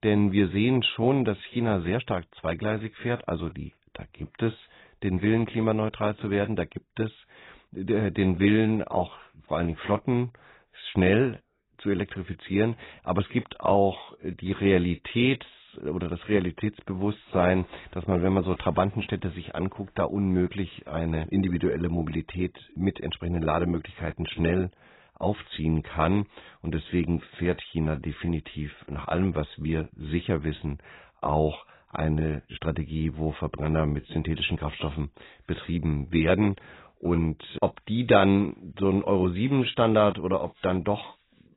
Denn wir sehen schon, dass China sehr stark zweigleisig fährt. Also die, da gibt es den Willen, klimaneutral zu werden. Da gibt es den Willen, auch vor allen Dingen Flotten schnell zu elektrifizieren. Aber es gibt auch die Realität oder das Realitätsbewusstsein, dass man, wenn man so Trabantenstädte sich anguckt, da unmöglich eine individuelle Mobilität mit entsprechenden Lademöglichkeiten schnell Aufziehen kann. Und deswegen fährt China definitiv nach allem, was wir sicher wissen, auch eine Strategie, wo Verbrenner mit synthetischen Kraftstoffen betrieben werden. Und ob die dann so ein Euro-7-Standard oder ob dann doch,